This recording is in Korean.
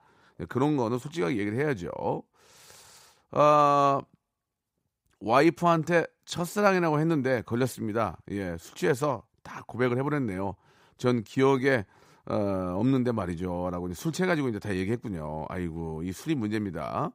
예, 그런 거는 솔직하게 얘기를 해야죠. 어, 와이프한테 첫사랑이라고 했는데, 걸렸습니다. 예, 술 취해서 다 고백을 해버렸네요. 전 기억에, 어, 없는데 말이죠. 라고 이제 술 취해가지고 이제 다 얘기했군요. 아이고, 이 술이 문제입니다.